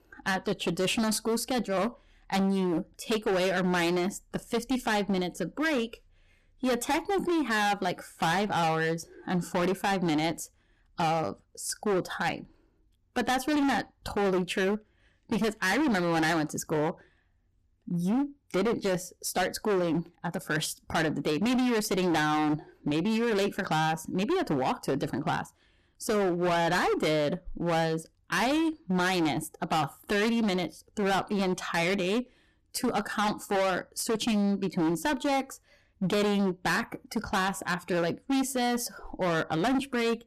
at the traditional school schedule and you take away or minus the 55 minutes of break, you technically have like five hours and 45 minutes of school time. But that's really not totally true because I remember when I went to school you didn't just start schooling at the first part of the day maybe you were sitting down maybe you were late for class maybe you had to walk to a different class so what i did was i minused about 30 minutes throughout the entire day to account for switching between subjects getting back to class after like recess or a lunch break